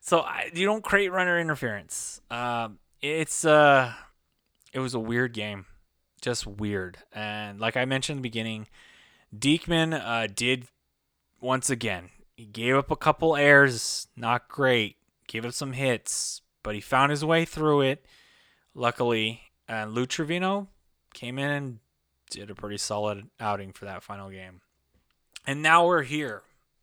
so I, you don't create runner interference uh, it's uh, it was a weird game just weird, and like I mentioned in the beginning, Diekman, uh did once again. He gave up a couple airs, not great. gave up some hits, but he found his way through it, luckily. And Lou Trevino came in and did a pretty solid outing for that final game. And now we're here.